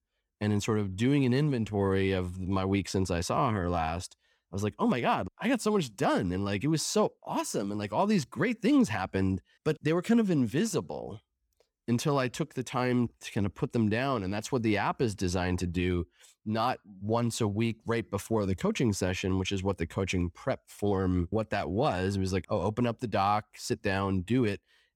and in sort of doing an inventory of my week since I saw her last, I was like, oh my god, I got so much done, and like it was so awesome, and like all these great things happened, but they were kind of invisible until i took the time to kind of put them down and that's what the app is designed to do not once a week right before the coaching session which is what the coaching prep form what that was it was like oh open up the doc sit down do it